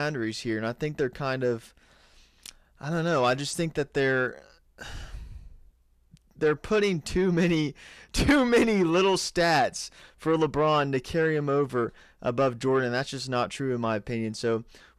here, and I think they're kind of. I don't know. I just think that they're. They're putting too many, too many little stats for LeBron to carry him over above Jordan. That's just not true, in my opinion. So,